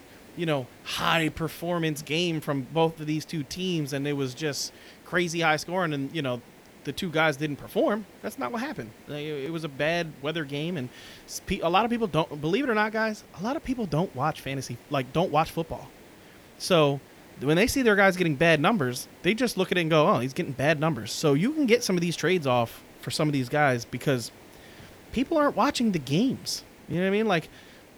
You know, high performance game from both of these two teams, and it was just crazy high scoring. And you know, the two guys didn't perform. That's not what happened. It was a bad weather game. And a lot of people don't believe it or not, guys, a lot of people don't watch fantasy like, don't watch football. So when they see their guys getting bad numbers, they just look at it and go, Oh, he's getting bad numbers. So you can get some of these trades off for some of these guys because people aren't watching the games, you know what I mean? Like,